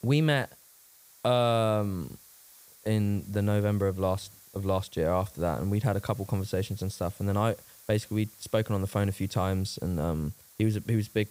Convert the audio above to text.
we met um, in the November of last of last year. After that, and we'd had a couple conversations and stuff. And then I basically we'd spoken on the phone a few times. And um, he was a, he was a big